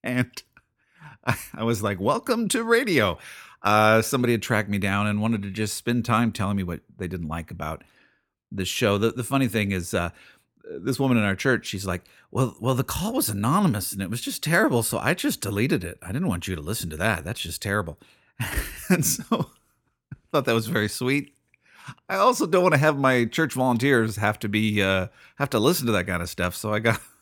and I was like, Welcome to radio. Uh, somebody had tracked me down and wanted to just spend time telling me what they didn't like about this show. the show the funny thing is uh, this woman in our church she's like well well, the call was anonymous and it was just terrible so i just deleted it i didn't want you to listen to that that's just terrible and so i thought that was very sweet i also don't want to have my church volunteers have to be uh, have to listen to that kind of stuff so I got